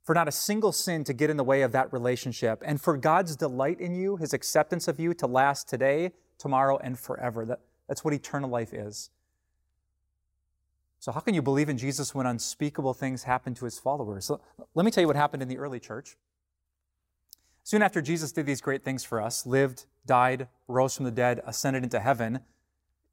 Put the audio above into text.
For not a single sin to get in the way of that relationship. And for God's delight in you, his acceptance of you, to last today, tomorrow, and forever. That, that's what eternal life is. So how can you believe in Jesus when unspeakable things happen to his followers? So, let me tell you what happened in the early church. Soon after Jesus did these great things for us, lived, died, rose from the dead, ascended into heaven,